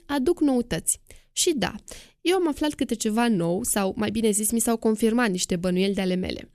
aduc noutăți. Și da, eu am aflat câte ceva nou sau, mai bine zis, mi s-au confirmat niște bănuieli de ale mele.